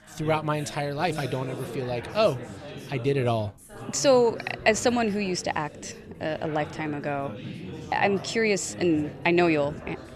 throughout my entire life I don't ever feel like oh I did it all. So as someone who used to act a, a lifetime ago, I'm curious, and I know you'll.